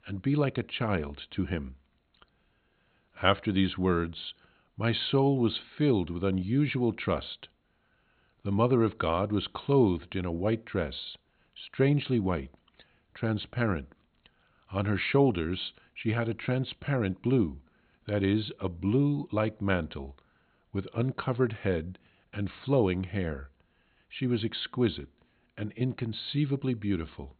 and be like a child to Him. After these words, my soul was filled with unusual trust. The Mother of God was clothed in a white dress, strangely white, transparent. On her shoulders, she had a transparent blue, that is, a blue like mantle, with uncovered head and flowing hair. She was exquisite. And inconceivably beautiful.